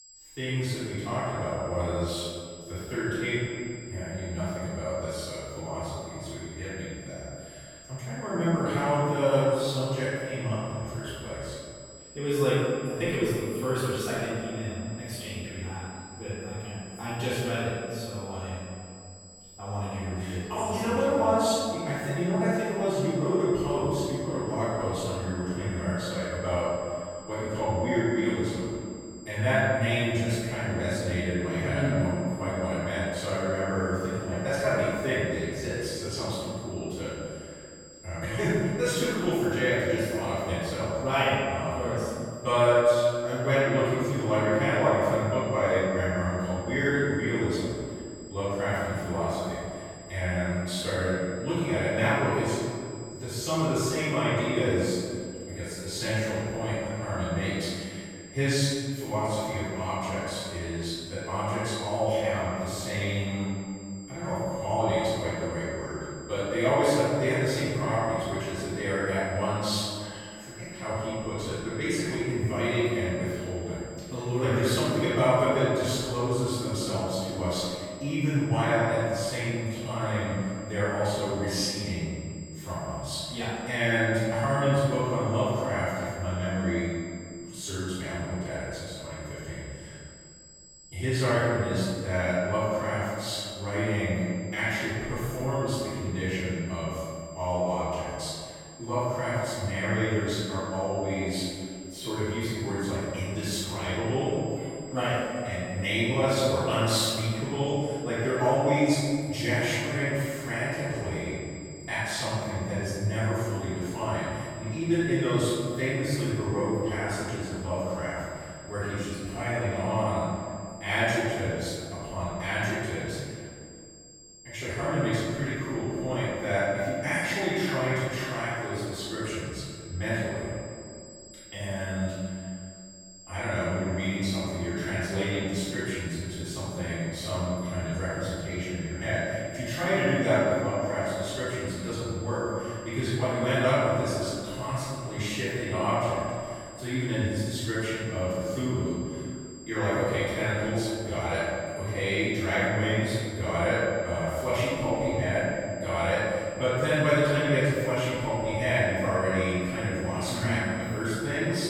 things that we talked about was the third table. Yeah, I knew nothing about this uh, philosophy and so you hit me to that. I'm trying to remember how the subject came up in the first place. It was like I think it was the first or second email exchange we had that I can I just read it so I um I wanted you to read it. Oh, you know what, you what it was? I think you know what I think it was? You wrote a post. You wrote a blog post on your reclaiming art site about what you called weird realism. And that name just kind of resonated in my head mm. i don 't know quite what it meant, so I remember thinking like that 's got to be a thing that exists. that sounds too cool to uh, that 's too cool for j f to just thought of himself right um, of course, but I went looking through the library catalog and found a book by Graham Harmon called "Weird Realism: Lovecraft and Philosophy," and started looking at it and that book is the some of the same ideas, i guess the central point that Harmon makes his philosophy of objects is that objects all have the same i don't know if quality is quite the right word but they always have they have the same properties which is that they are at once i forget how he puts it but basically inviting and withholding Alluring. like there's something about them that discloses themselves to us even while at the same time they're also receding from us yeah and harman's book on lovecraft if my memory Serves me. I haven't looked at it since 2015. His argument is that Lovecraft's writing actually performs the condition of all objects. Lovecraft's narrators are always sort of using words like indescribable, right? And nameless or unspeakable. Like they're always gesturing frantically. At something that is never fully defined. And even in those famously Baroque passages of Lovecraft, where he's just piling on adjectives upon adjectives, actually, Harmon makes a pretty cool point that if you actually try to track those descriptions mentally and i don't know when you're reading something you're translating descriptions into something some kind of representation in your head if you try to do that with lovecraft's descriptions it doesn't work because what you end up with is this constantly shifting object so even in his description of cthulhu you're like okay tentacles got it okay dragon wings got it uh fleshy pulpy head Got it. But then by the time you get to fleshy, pulpy head, you've already kind of lost mm-hmm. track of the first things,